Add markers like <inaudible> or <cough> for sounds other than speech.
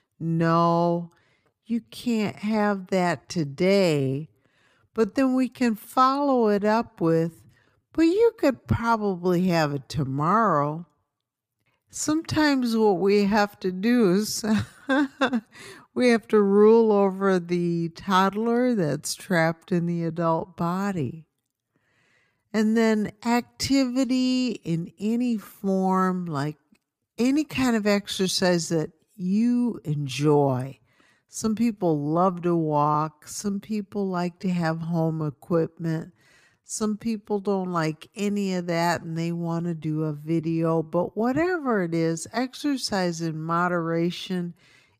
No, you can't have that today. But then we can follow it up with, But well, you could probably have it tomorrow. Sometimes what we have to do is <laughs> we have to rule over the toddler that's trapped in the adult body. And then activity in any form, like any kind of exercise that you enjoy. Some people love to walk. Some people like to have home equipment. Some people don't like any of that and they want to do a video. But whatever it is, exercise in moderation